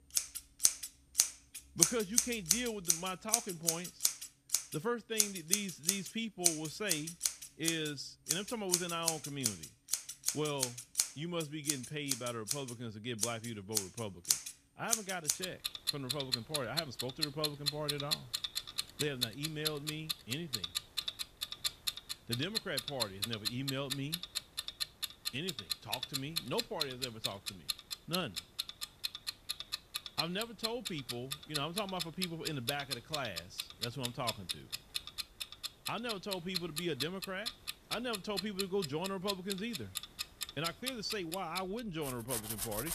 Because you can't deal with the, my talking points, the first thing that these these people will say is and I'm talking about within our own community. Well, you must be getting paid by the Republicans to get black people to vote Republican. I haven't got a check from the Republican Party. I haven't spoke to the Republican Party at all. They have not emailed me anything. The Democrat Party has never emailed me anything. Talk to me. No party has ever talked to me. None. I've never told people, you know, I'm talking about for people in the back of the class, that's who I'm talking to. I never told people to be a Democrat. I never told people to go join the Republicans either. And I clearly say why I wouldn't join the Republican party